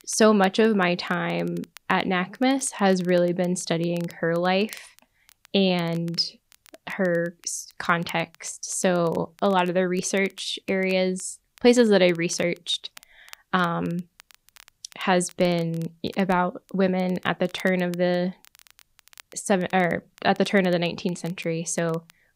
so much of my time at NACMIS has really been studying her life and her context. So a lot of the research areas, places that I researched, um, has been about women at the turn of the seven or at the turn of the nineteenth century. So